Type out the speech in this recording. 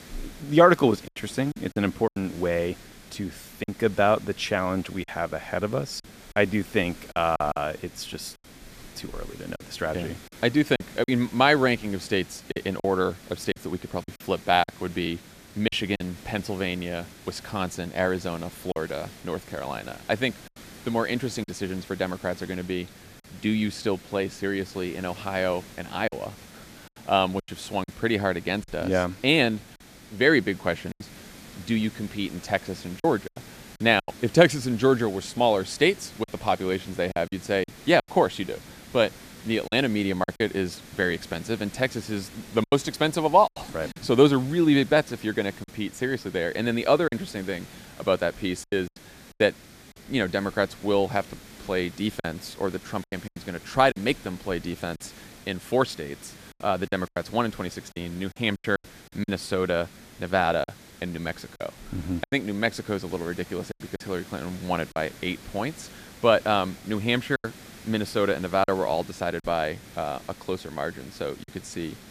The article was interesting. It's an important way to think about the challenge we have ahead of us. I do think uh, it's just too early to know the strategy. Yeah. I do think. I mean, my ranking of states in order of states that we could probably flip back would be Michigan, Pennsylvania, Wisconsin, Arizona, Florida, North Carolina. I think the more interesting decisions for Democrats are going to be: Do you still play seriously in Ohio and Iowa, um, which have swung pretty hard against us, yeah. and very big questions. do you compete in texas and georgia? now, if texas and georgia were smaller states with the populations they have, you'd say, yeah, of course you do. but the atlanta media market is very expensive, and texas is the most expensive of all. Right. so those are really big bets if you're going to compete seriously there. and then the other interesting thing about that piece is that, you know, democrats will have to play defense, or the trump campaign is going to try to make them play defense in four states. Uh, the democrats won in 2016, new hampshire, minnesota, nevada and new mexico mm-hmm. i think new mexico is a little ridiculous there because hillary clinton won it by eight points but um, new hampshire minnesota and nevada were all decided by uh, a closer margin so you could see